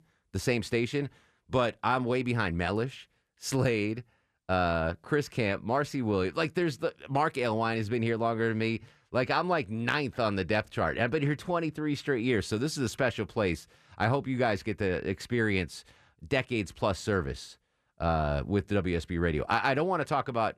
the same station, but I'm way behind Mellish, Slade, uh, Chris Camp, Marcy Williams. Like, there's the Mark Alwine has been here longer than me. Like I'm like ninth on the depth chart. I've been here 23 straight years, so this is a special place. I hope you guys get to experience decades plus service uh, with the WSB radio. I, I don't want to talk about